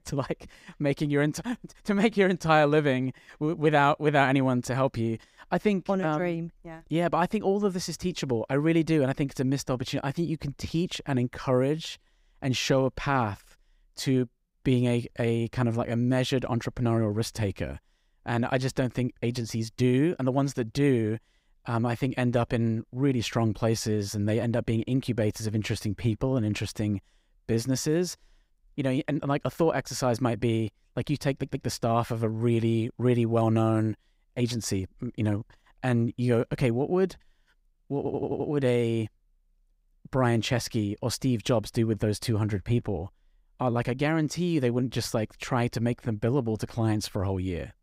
to like making your entire, to make your entire living w- without, without anyone to help you. I think. On a um, dream. Yeah. Yeah. But I think all of this is teachable. I really do. And I think it's a missed opportunity. I think you can teach and encourage and show a path to being a, a kind of like a measured entrepreneurial risk taker. And I just don't think agencies do. And the ones that do, Um, I think end up in really strong places, and they end up being incubators of interesting people and interesting businesses. You know, and like a thought exercise might be like you take the staff of a really, really well-known agency, you know, and you go, okay, what would, what would a Brian Chesky or Steve Jobs do with those two hundred people? Like, I guarantee you, they wouldn't just like try to make them billable to clients for a whole year.